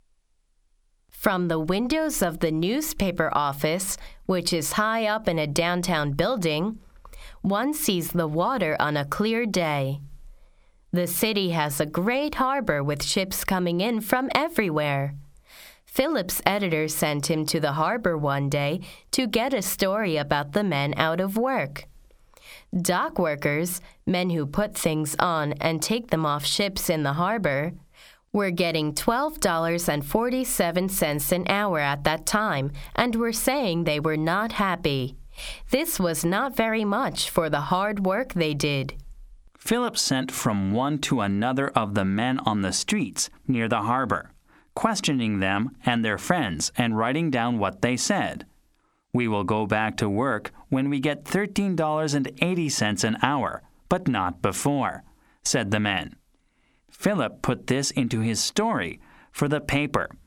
From the windows of the newspaper office, which is high up in a downtown building, one sees the water on a clear day. The city has a great harbor with ships coming in from everywhere. Philip's editor sent him to the harbor one day to get a story about the men out of work. Dock workers, men who put things on and take them off ships in the harbor, we were getting $12.47 an hour at that time and were saying they were not happy. This was not very much for the hard work they did. Philip sent from one to another of the men on the streets near the harbor, questioning them and their friends and writing down what they said. We will go back to work when we get $13.80 an hour, but not before, said the men. Philip put this into his story for the paper,